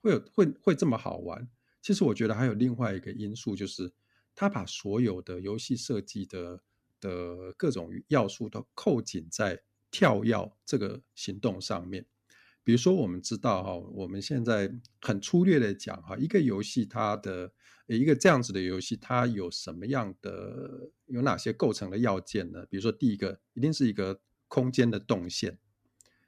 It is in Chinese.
会有会会这么好玩？其实我觉得还有另外一个因素，就是他把所有的游戏设计的的各种要素都扣紧在。跳跃这个行动上面，比如说我们知道哈，我们现在很粗略的讲哈，一个游戏它的一个这样子的游戏，它有什么样的有哪些构成的要件呢？比如说第一个，一定是一个空间的动线